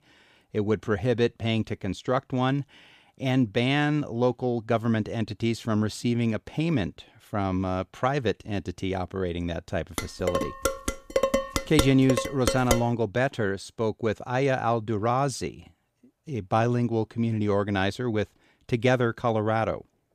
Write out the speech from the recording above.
It would prohibit paying to construct one and ban local government entities from receiving a payment from a private entity operating that type of facility. KGNU's Rosanna Longo Better spoke with Aya Al Durazi, a bilingual community organizer with Together Colorado.